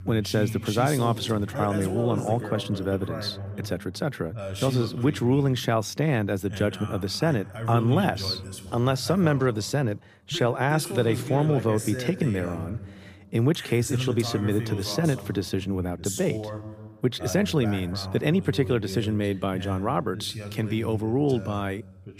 when it says the presiding officer on the trial may rule on all questions of evidence, etc., cetera, etc., cetera. it also says which ruling shall stand as the judgment of the Senate, unless unless some member of the Senate shall ask that a formal vote be taken thereon, in which case it shall be submitted to the Senate for decision without debate. Which essentially means that any particular decision made by John Roberts can be overruled by